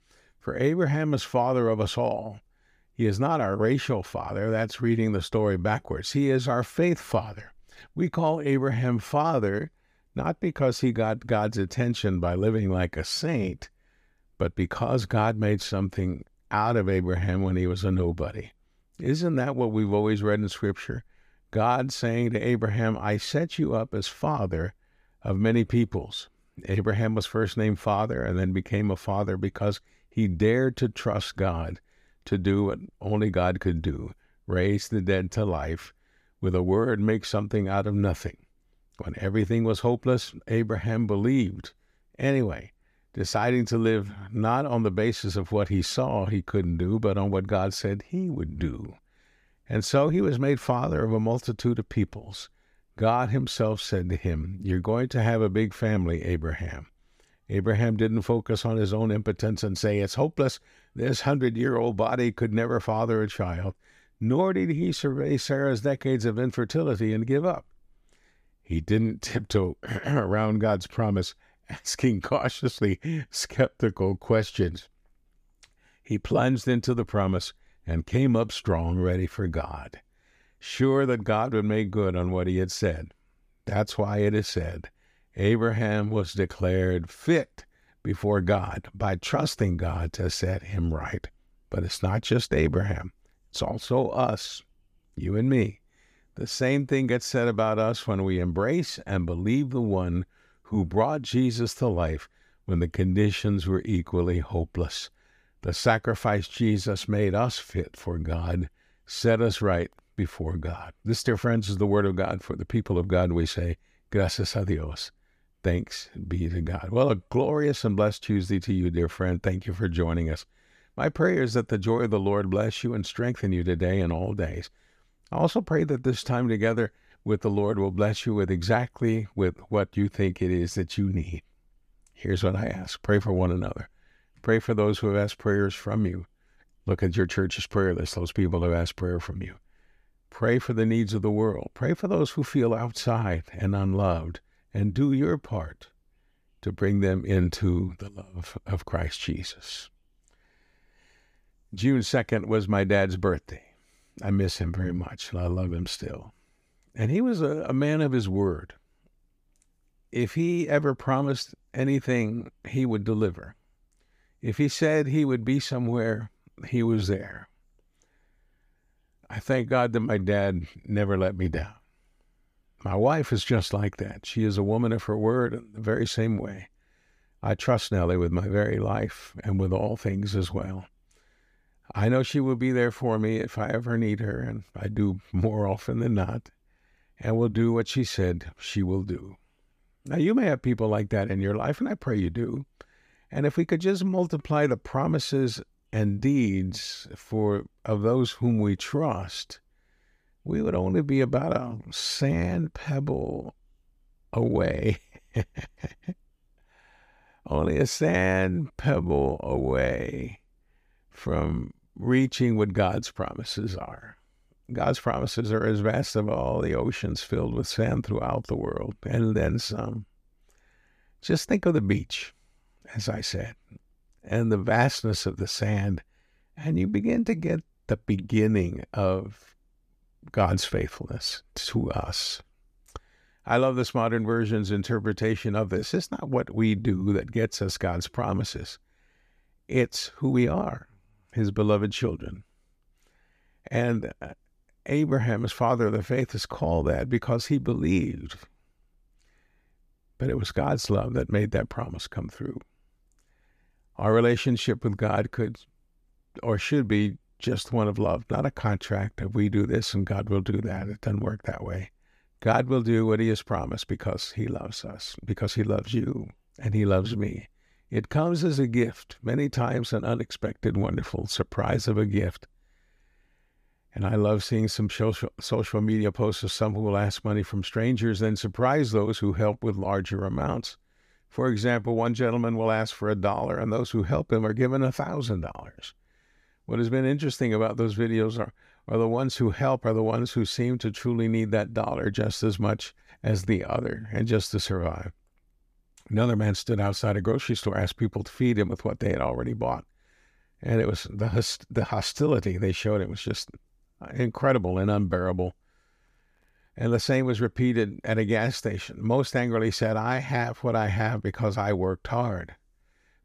for Abraham is father of us all. He is not our racial father, that's reading the story backwards. He is our faith father. We call Abraham father not because he got God's attention by living like a saint, but because God made something out of Abraham when he was a nobody. Isn't that what we've always read in Scripture? God saying to Abraham, I set you up as father of many peoples. Abraham was first named father and then became a father because he dared to trust God to do what only God could do raise the dead to life, with a word, make something out of nothing. When everything was hopeless, Abraham believed. Anyway, deciding to live not on the basis of what he saw he couldn't do, but on what God said he would do. And so he was made father of a multitude of peoples. God himself said to him You're going to have a big family, Abraham. Abraham didn't focus on his own impotence and say, It's hopeless. This hundred year old body could never father a child. Nor did he survey Sarah's decades of infertility and give up. He didn't tiptoe around God's promise, asking cautiously skeptical questions. He plunged into the promise and came up strong, ready for God, sure that God would make good on what he had said. That's why it is said. Abraham was declared fit before God by trusting God to set him right. But it's not just Abraham. It's also us, you and me. The same thing gets said about us when we embrace and believe the one who brought Jesus to life when the conditions were equally hopeless. The sacrifice Jesus made us fit for God set us right before God. This, dear friends, is the word of God for the people of God, we say, Gracias a Dios thanks be to god well a glorious and blessed tuesday to you dear friend thank you for joining us my prayer is that the joy of the lord bless you and strengthen you today and all days i also pray that this time together with the lord will bless you with exactly with what you think it is that you need here's what i ask pray for one another pray for those who have asked prayers from you look at your church's prayer list those people who have asked prayer from you pray for the needs of the world pray for those who feel outside and unloved and do your part to bring them into the love of Christ Jesus. June 2nd was my dad's birthday. I miss him very much, and I love him still. And he was a, a man of his word. If he ever promised anything, he would deliver. If he said he would be somewhere, he was there. I thank God that my dad never let me down. My wife is just like that. She is a woman of her word in the very same way. I trust Nellie with my very life and with all things as well. I know she will be there for me if I ever need her, and I do more often than not, and will do what she said she will do. Now, you may have people like that in your life, and I pray you do. And if we could just multiply the promises and deeds for, of those whom we trust, we would only be about a sand pebble away, only a sand pebble away from reaching what God's promises are. God's promises are as vast as all well, the oceans filled with sand throughout the world, and then some. Just think of the beach, as I said, and the vastness of the sand, and you begin to get the beginning of. God's faithfulness to us. I love this modern version's interpretation of this. It's not what we do that gets us God's promises, it's who we are, His beloved children. And Abraham, his father of the faith, is called that because he believed. But it was God's love that made that promise come through. Our relationship with God could or should be. Just one of love, not a contract of we do this and God will do that. It doesn't work that way. God will do what he has promised because he loves us, because he loves you and he loves me. It comes as a gift, many times an unexpected, wonderful surprise of a gift. And I love seeing some social, social media posts of some who will ask money from strangers and surprise those who help with larger amounts. For example, one gentleman will ask for a dollar and those who help him are given a thousand dollars what has been interesting about those videos are, are the ones who help are the ones who seem to truly need that dollar just as much as the other and just to survive another man stood outside a grocery store asked people to feed him with what they had already bought and it was the, hus- the hostility they showed it was just incredible and unbearable and the same was repeated at a gas station most angrily said i have what i have because i worked hard.